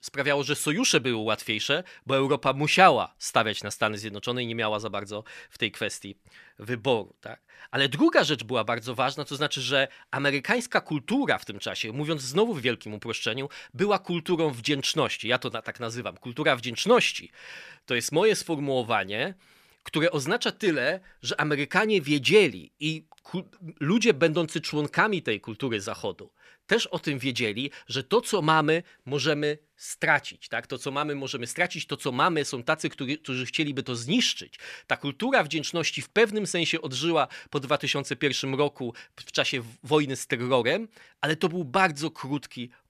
sprawiało, że sojusze były łatwiejsze, bo Europa musiała stawiać na Stany Zjednoczone i nie miała za bardzo w tej kwestii wyboru, tak? Ale druga rzecz była bardzo ważna, to znaczy, że amerykańska kultura w tym czasie, mówiąc znowu w wielkim uproszczeniu, była kulturą wdzięczności. Ja to na, tak nazywam, kultura wdzięczności. To jest moje sformułowanie, które oznacza tyle, że Amerykanie wiedzieli i ludzie będący członkami tej kultury zachodu też o tym wiedzieli, że to, co mamy, możemy stracić. Tak? To, co mamy, możemy stracić. To, co mamy, są tacy, którzy, którzy chcieliby to zniszczyć. Ta kultura wdzięczności w pewnym sensie odżyła po 2001 roku w czasie wojny z terrorem, ale to był bardzo krótki